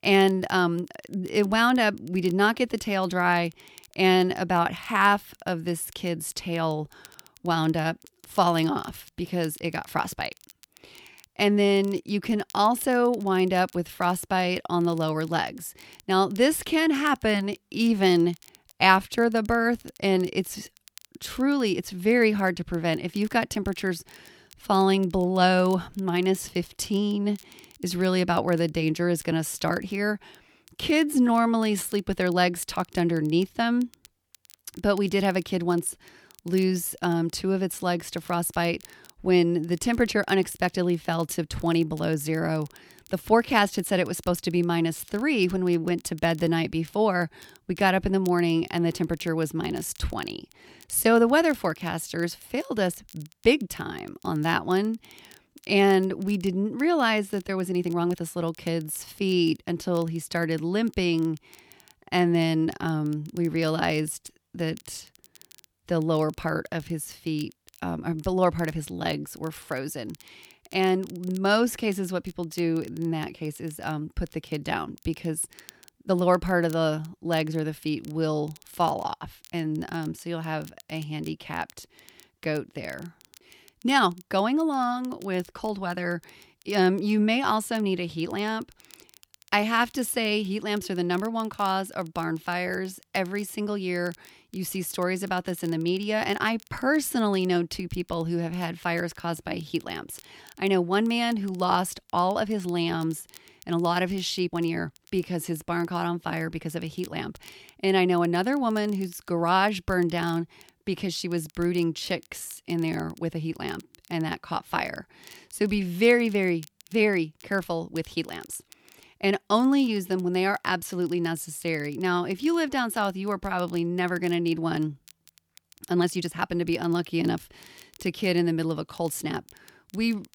and um, it wound up we did not get the tail dry and about half of this kid's tail wound up falling off because it got frostbite and then you can also wind up with frostbite on the lower legs now this can happen even after the birth and it's truly it's very hard to prevent if you've got temperatures Falling below minus 15 is really about where the danger is going to start here. Kids normally sleep with their legs tucked underneath them, but we did have a kid once lose um, two of its legs to frostbite when the temperature unexpectedly fell to 20 below zero. The forecast had said it was supposed to be minus three when we went to bed the night before. We got up in the morning and the temperature was minus 20. So the weather forecasters failed us big time on that one. And we didn't realize that there was anything wrong with this little kid's feet until he started limping. And then um, we realized that the lower part of his feet, um, or the lower part of his legs were frozen. And most cases, what people do in that case is um, put the kid down because the lower part of the legs or the feet will fall off. And um, so you'll have a handicapped goat there. Now, going along with cold weather, um, you may also need a heat lamp. I have to say, heat lamps are the number one cause of barn fires every single year. You see stories about this in the media. And I personally know two people who have had fires caused by heat lamps. I know one man who lost all of his lambs and a lot of his sheep one year because his barn caught on fire because of a heat lamp. And I know another woman whose garage burned down because she was brooding chicks in there with a heat lamp and that caught fire. So be very, very, very careful with heat lamps and only use them when they are absolutely necessary. Now, if you live down south, you are probably never going to need one unless you just happen to be unlucky enough to kid in the middle of a cold snap. We